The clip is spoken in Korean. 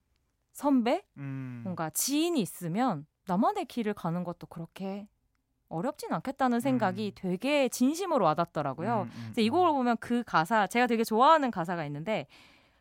선배, 음. 뭔가 지인이 있으면 나만의 길을 가는 것도 그렇게 어렵진 않겠다는 생각이 음. 되게 진심으로 와닿더라고요. 근데 음. 음. 이걸 보면 그 가사, 제가 되게 좋아하는 가사가 있는데,